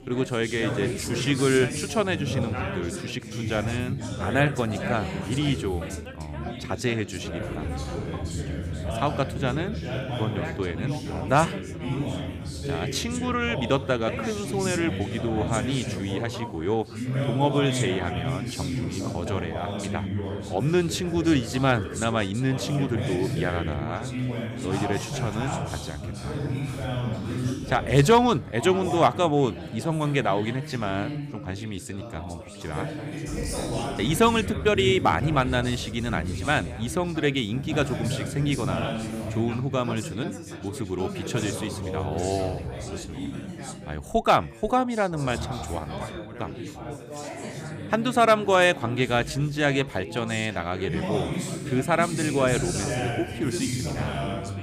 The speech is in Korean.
그리고 저에게 이제 주식을 추천해주시는 분들 주식 투자는 안할 거니까 미리 좀 어, 자제해주시기 바랍니다. 사업가 투자는 이번 연도에는 안 한다. 자 친구를 믿었다가 큰 손해를 보기도 하니 주의하시고요. 동업을 제의하면 정중히 거절해야 합니다. 없는 친구들이지만 그나마 있는 친구들도 미안하다. 너희들의 추천은 받지 않겠다. 자 애정운 애정운도 아까 뭐 이성관계 나오긴 했지만 좀 관심이 있으니까 한번 봅시다. 이성을 특별히 많이 만나는 시기는 아니지만 이성들에게 인기가 조금씩 생기거나 좋은 호감을 주는 모습으로 비춰질수 있습니다. 오 좋습니다. 아 호감 호감이라는 말참 좋아합니다. 저 호감 음. 한두 사람과의 관계가 진지하게 발전해 나가게 되고 그 사람들과의 로맨스를 꽃피울 수 있습니다.